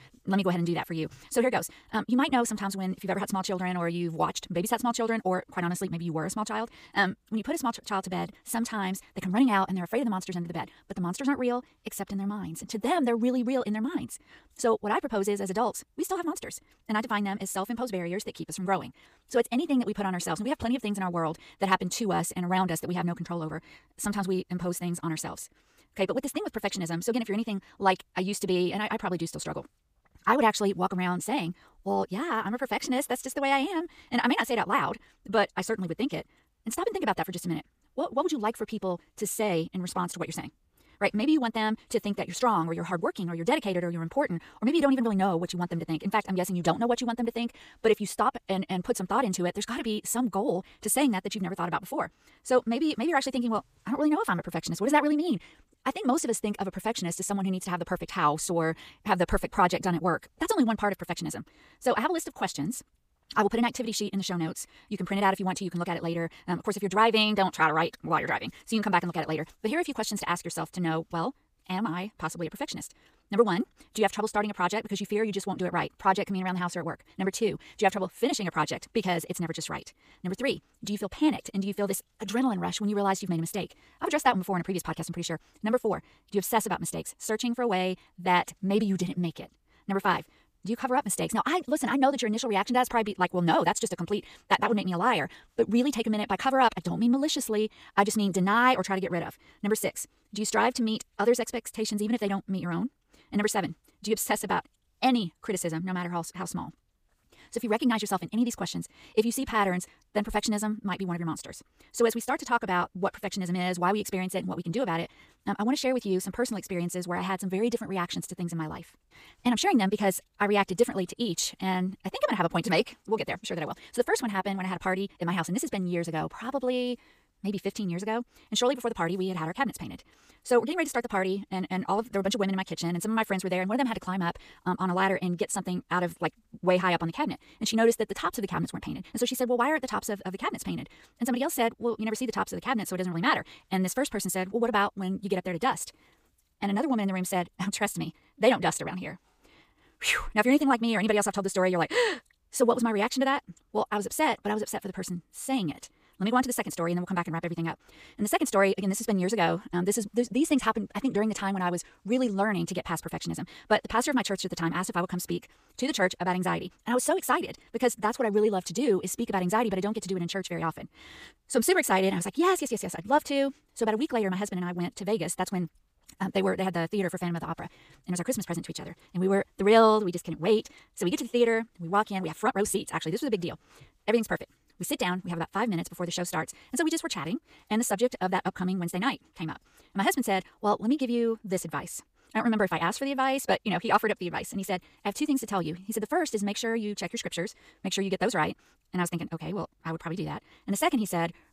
let me go ahead and do that for you. So here goes. Um, you might know sometimes when, if you've ever had small children or you've watched babysat small children, or quite honestly, maybe you were a small child. Um, when you put a small ch- child to bed, sometimes they come running out and they're afraid of the monsters under the bed. But the monsters aren't real except in their minds. And to them, they're really real in their minds. So, what I propose is as adults, we still have monsters. And I define them as self imposed barriers that keep us from growing. So it's anything that we put on ourselves. And we have plenty of things in our world that happen to us and around us that we have no control over. Sometimes we impose things on ourselves. Okay, but with this thing with perfectionism, so again, if you're anything like I used to be, and I, I probably do still struggle, I would actually walk around saying, well, yeah, I'm a perfectionist. That's just the way I am. And I may not say it out loud, but I certainly would think it. And stop and think about that for just a minute. What what would you like for people to say in response to what you're saying? Right? Maybe you want them to think that you're strong or you're hardworking or you're dedicated or you're important, or maybe you don't even really know what you want them to think. In fact, I'm guessing you don't know what you want them to think but if you stop and and put some thought into it there's got to be some goal to saying that that you've never thought about before so maybe maybe you're actually thinking well i don't really know if i'm a perfectionist what does that really mean i think most of us think of a perfectionist as someone who needs to have the perfect house or have the perfect project done at work that's only one part of perfectionism so i have a list of questions I will put an activity sheet in the show notes. You can print it out if you want to. You can look at it later. Um, of course, if you're driving, don't try to write while you're driving. So you can come back and look at it later. But here are a few questions to ask yourself to know well, am I possibly a perfectionist? Number one, do you have trouble starting a project because you fear you just won't do it right? Project can mean around the house or at work. Number two, do you have trouble finishing a project because it's never just right? number 3 do you feel panicked and do you feel this adrenaline rush when you realize you've made a mistake i've addressed that one before in a previous podcast i'm pretty sure number 4 do you obsess about mistakes searching for a way that maybe you didn't make it number 5 do you cover up mistakes now i listen i know that your initial reaction to that is probably be like well no that's just a complete that that would make me a liar but really take a minute by cover up. I don't mean maliciously, I just mean deny or try to get rid of. Number six, do you strive to meet others' expectations even if they don't meet your own? And number seven, do you obsess about any criticism, no matter how, how small? So, if you recognize yourself in any of these questions, if you see patterns, then perfectionism might be one of your monsters. So, as we start to talk about what perfectionism is, why we experience it, and what we can do about it, um, I want to share with you some personal experiences where I had some very different reactions to things in my life. And I'm sharing them because I reacted differently to each. And I think I'm gonna have a point to make. We'll get there, I'm sure that I will. So the first one happened when I had a party in my house, and this has been years ago, probably maybe 15 years ago and shortly before the party we had had our cabinets painted so we're getting ready to start the party and, and all of there were a bunch of women in my kitchen and some of my friends were there and one of them had to climb up um, on a ladder and get something out of like way high up on the cabinet and she noticed that the tops of the cabinets weren't painted and so she said well why aren't the tops of, of the cabinets painted and somebody else said well you never see the tops of the cabinets so it doesn't really matter and this first person said, Well, what about when you get up there to dust? And another woman in the room said, Oh, trust me, they don't dust around here. Whew. Now, if you're anything like me or anybody else, I've told this story, you're like, ah. So, what was my reaction to that? Well, I was upset, but I was upset for the person saying it. Let me go on to the second story and then we'll come back and wrap everything up. And the second story, again, this has been years ago. Um, this is these things happened. I think during the time when I was really learning to get past perfectionism. But the pastor of my church at the time asked if I would come speak to the church about anxiety, and I was so excited because that's what I really love to do is speak about anxiety. But I don't get to do it in church very often, so I'm super excited. And I was like, yes, yes, yes, yes, I'd love to. So about a week later, my husband and I went to Vegas. That's when um, they were they had the theater for Phantom of the Opera. and it was our Christmas present to each other. And we were thrilled. we just couldn't wait. So we get to the theater, we walk in, we have front row seats, actually. this was a big deal. Everything's perfect. We sit down, we have about five minutes before the show starts. And so we just were chatting, and the subject of that upcoming Wednesday night came up. And my husband said, well, let me give you this advice. I don't remember if I asked for the advice, but, you know, he offered up the advice and he said, I have two things to tell you. He said, The first is make sure you check your scriptures, make sure you get those right. And I was thinking, okay, well, I would probably do that. And the second, he said,